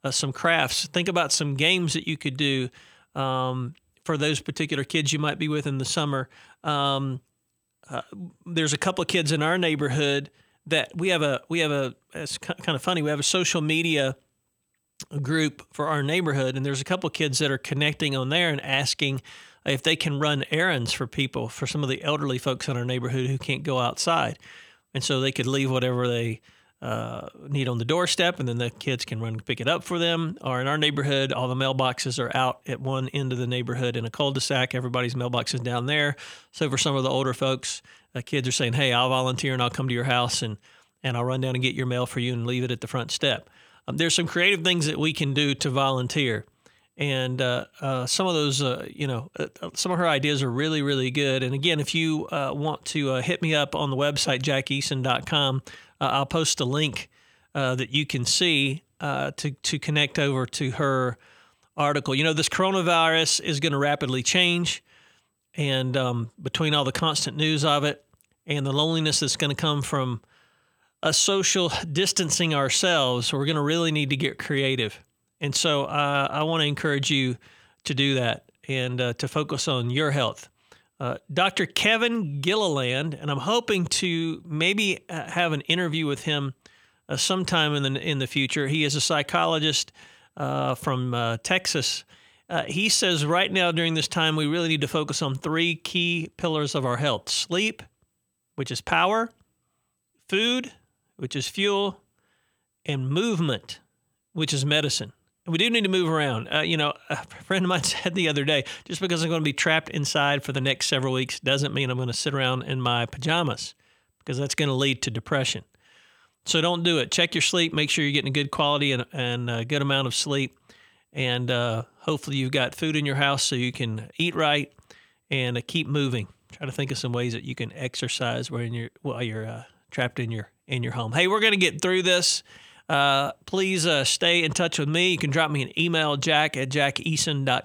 uh, some crafts. Think about some games that you could do um, for those particular kids you might be with in the summer. Um, uh, there's a couple of kids in our neighborhood that we have a, we have a, it's kind of funny, we have a social media group for our neighborhood. And there's a couple of kids that are connecting on there and asking if they can run errands for people, for some of the elderly folks in our neighborhood who can't go outside. And so they could leave whatever they, uh, need on the doorstep, and then the kids can run and pick it up for them. Or in our neighborhood, all the mailboxes are out at one end of the neighborhood in a cul de sac. Everybody's mailbox is down there. So for some of the older folks, uh, kids are saying, Hey, I'll volunteer and I'll come to your house and, and I'll run down and get your mail for you and leave it at the front step. Um, there's some creative things that we can do to volunteer. And uh, uh, some of those, uh, you know, uh, some of her ideas are really, really good. And again, if you uh, want to uh, hit me up on the website, jackeason.com i'll post a link uh, that you can see uh, to, to connect over to her article you know this coronavirus is going to rapidly change and um, between all the constant news of it and the loneliness that's going to come from a social distancing ourselves we're going to really need to get creative and so uh, i want to encourage you to do that and uh, to focus on your health uh, Dr. Kevin Gilliland, and I'm hoping to maybe have an interview with him uh, sometime in the, in the future. He is a psychologist uh, from uh, Texas. Uh, he says right now during this time, we really need to focus on three key pillars of our health sleep, which is power, food, which is fuel, and movement, which is medicine. We do need to move around. Uh, you know, a friend of mine said the other day just because I'm going to be trapped inside for the next several weeks doesn't mean I'm going to sit around in my pajamas because that's going to lead to depression. So don't do it. Check your sleep. Make sure you're getting a good quality and, and a good amount of sleep. And uh, hopefully you've got food in your house so you can eat right and uh, keep moving. Try to think of some ways that you can exercise when you're, while you're uh, trapped in your in your home. Hey, we're going to get through this. Uh, please uh, stay in touch with me. You can drop me an email, jack at